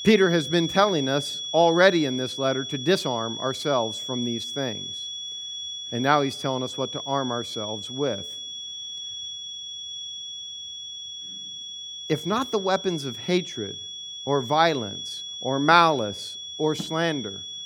Peter has been telling us already in this letter to disarm ourselves from these things. And now he's telling us what to arm ourselves with. If not the weapons of hatred or violence or malice or slander,